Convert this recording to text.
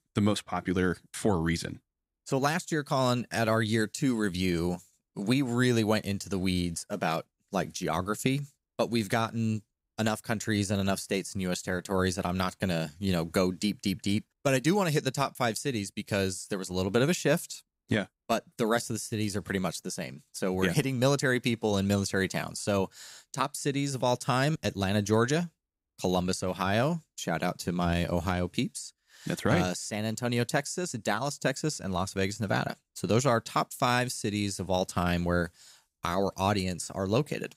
the most popular for a reason. So, last year, Colin, at our year two review, we really went into the weeds about like geography. But we've gotten enough countries and enough states and U.S. territories that I'm not going to, you know, go deep, deep, deep. But I do want to hit the top five cities because there was a little bit of a shift. Yeah. But the rest of the cities are pretty much the same. So we're yeah. hitting military people and military towns. So top cities of all time, Atlanta, Georgia, Columbus, Ohio. Shout out to my Ohio peeps. That's right. Uh, San Antonio, Texas, Dallas, Texas, and Las Vegas, Nevada. So those are our top five cities of all time where our audience are located.